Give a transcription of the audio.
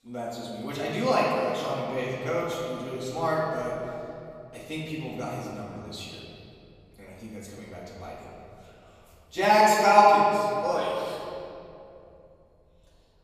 that's just me, which I do like uh, Sean McVay as a coach. Dude's really smart, but I think people have got his number this year, and I think that's coming back to bite him. Jags Falcons. Oy.